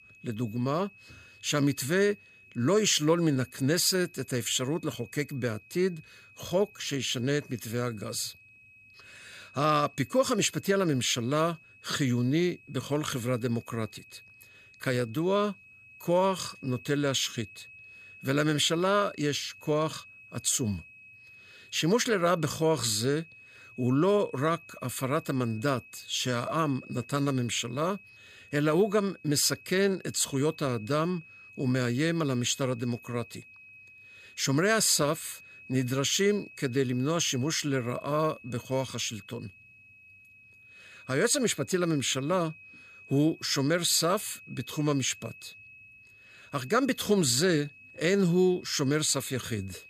לדוגמה, שהמתווה לא ישלול מן הכנסת את האפשרות לחוקק בעתיד חוק שישנה את מתווה הגז. הפיקוח המשפטי על הממשלה חיוני בכל חברה דמוקרטית. כידוע, כוח נוטה להשחית, ולממשלה יש כוח עצום. שימוש לרעה בכוח זה הוא לא רק הפרת המנדט שהעם נתן לממשלה, אלא הוא גם מסכן את זכויות האדם ומאיים על המשטר הדמוקרטי. שומרי הסף נדרשים כדי למנוע שימוש לרעה בכוח השלטון. היועץ המשפטי לממשלה הוא שומר סף בתחום המשפט. אך גם בתחום זה אין הוא שומר סף יחיד.